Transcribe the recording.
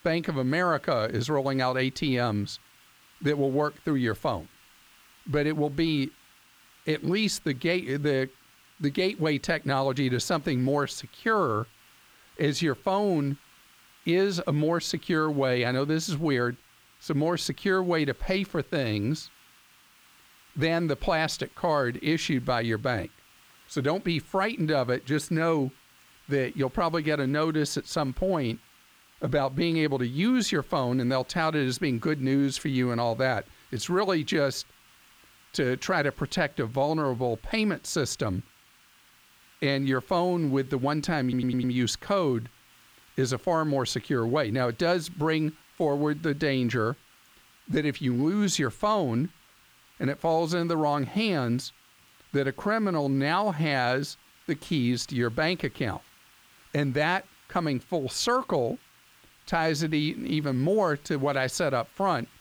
Bank of America is rolling out ATMs that will work through your phone. But it will be at least the gate, the, the gateway technology to something more secure as your phone is a more secure way. I know this is weird. It's a more secure way to pay for things than the plastic card issued by your bank. So don't be frightened of it. Just know that you'll probably get a notice at some point about being able to use your phone and they'll tout it as being good news for you and all that. It's really just to try to protect a vulnerable payment system. And your phone with the one time use code is a far more secure way. Now, it does bring forward the danger that if you lose your phone and it falls in the wrong hands that a criminal now has the keys to your bank account and that coming full circle ties it even more to what i said up front